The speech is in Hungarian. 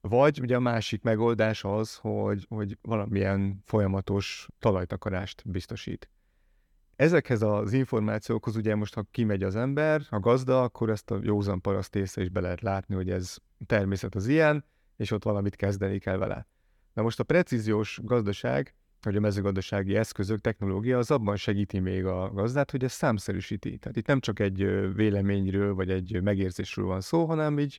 Vagy ugye a másik megoldás az, hogy, hogy valamilyen folyamatos talajtakarást biztosít. Ezekhez az információkhoz ugye most, ha kimegy az ember, a gazda, akkor ezt a józan paraszt észre is be lehet látni, hogy ez természet az ilyen, és ott valamit kezdeni kell vele. Na most a precíziós gazdaság, vagy a mezőgazdasági eszközök, technológia, az abban segíti még a gazdát, hogy ez számszerűsíti. Tehát itt nem csak egy véleményről, vagy egy megérzésről van szó, hanem így